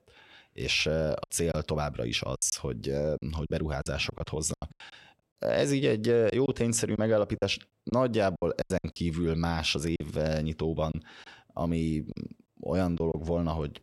és a cél továbbra is az, hogy, hogy beruházásokat hozzanak. Ez így egy jó tényszerű megállapítás. Nagyjából ezen kívül más az év nyitóban, ami olyan dolog volna, hogy